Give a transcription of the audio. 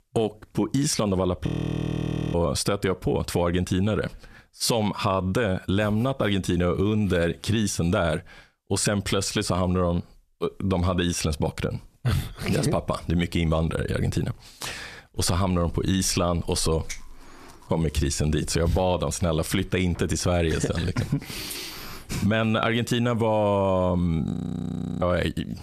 Och på Island av alla platser stötte jag på två argentinare som hade lämnat Argentina under krisen där och sen plötsligt så hamnade de, de hade Islands bakgrund, okay. deras pappa, det är mycket invandrare i Argentina. Och så hamnar de på Island och så kommer krisen dit så jag bad dem, snälla flytta inte till Sverige sen. Liksom. Men Argentina var, jag